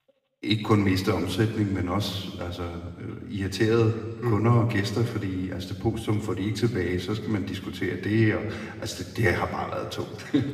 ikke kun mistet omsætning, men også altså, uh, irriteret kunder og gæster, fordi altså det postum får de ikke tilbage, så skal man diskutere det, og altså det, det har bare været tungt.